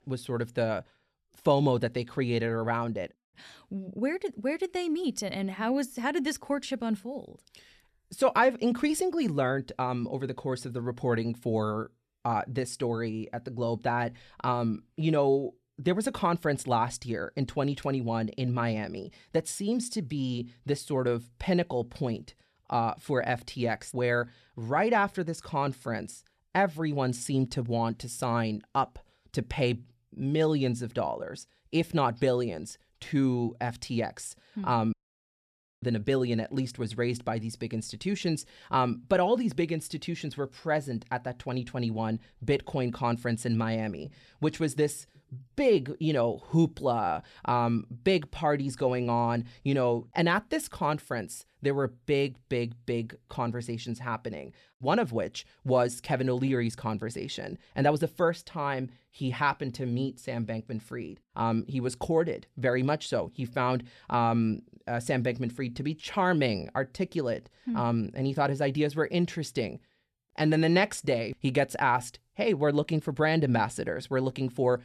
was sort of the FOMO that they created around it. Where did where did they meet, and how was how did this courtship unfold? So I've increasingly learned um, over the course of the reporting for uh, this story at the Globe that um, you know there was a conference last year in 2021 in Miami that seems to be this sort of pinnacle point uh, for FTX, where right after this conference. Everyone seemed to want to sign up to pay millions of dollars, if not billions, to FTX. Mm-hmm. than a billion, at least, was raised by these big institutions. Um, but all these big institutions were present at that 2021 Bitcoin conference in Miami, which was this. Big, you know, hoopla, um, big parties going on, you know. And at this conference, there were big, big, big conversations happening. One of which was Kevin O'Leary's conversation, and that was the first time he happened to meet Sam Bankman-Fried. Um, he was courted very much. So he found um, uh, Sam Bankman-Fried to be charming, articulate, mm-hmm. um, and he thought his ideas were interesting. And then the next day, he gets asked hey we're looking for brand ambassadors we're looking for